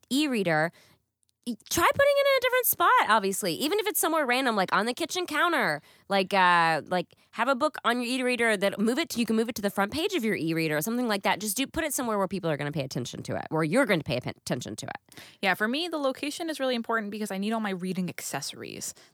e-reader, Try putting it in a different spot. Obviously, even if it's somewhere random, like on the kitchen counter, like uh, like have a book on your e-reader. That move it. To, you can move it to the front page of your e-reader or something like that. Just do put it somewhere where people are going to pay attention to it, where you're going to pay attention to it. Yeah, for me, the location is really important because I need all my reading accessories.